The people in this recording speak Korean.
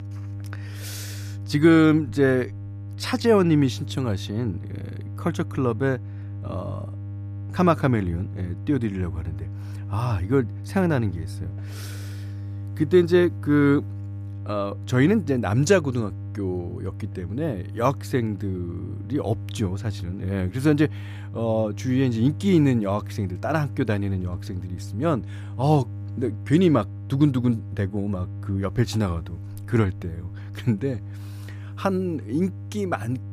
지금 이제 차재원님이 신청하신 컬처 클럽의 어. 카마카멜리온 예, 띄워드리려고 하는데 아 이걸 생각나는 게 있어요. 그때 이제 그 어, 저희는 이제 남자 고등학교였기 때문에 여학생들이 없죠 사실은. 예. 그래서 이제 어, 주위에 이제 인기 있는 여학생들 따라 학교 다니는 여학생들이 있으면 어 근데 괜히 막 두근두근 대고막그 옆에 지나가도 그럴 때예요. 그런데. 한 인기